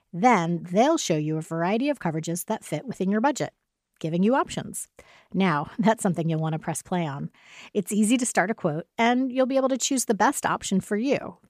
then they'll show you a variety of coverages that fit within your budget. Giving you options. Now, that's something you'll want to press play on. It's easy to start a quote, and you'll be able to choose the best option for you